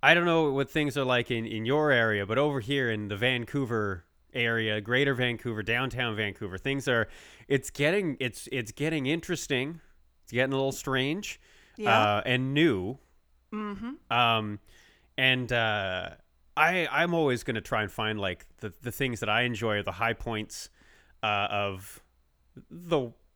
I don't know what things are like in in your area, but over here in the Vancouver area, Greater Vancouver, downtown Vancouver, things are it's getting it's it's getting interesting. It's getting a little strange yeah. uh and new. Mm-hmm. Um and uh I am always gonna try and find like the, the things that I enjoy are the high points, uh, of, the